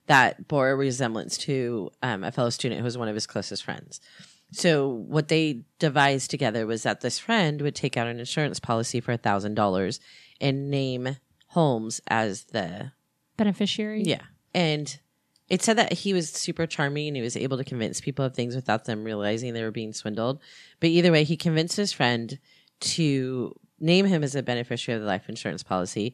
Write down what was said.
that bore a resemblance to um, a fellow student who was one of his closest friends. So, what they devised together was that this friend would take out an insurance policy for a thousand dollars and name Holmes as the beneficiary yeah, and it said that he was super charming and he was able to convince people of things without them realizing they were being swindled, but either way, he convinced his friend to name him as a beneficiary of the life insurance policy,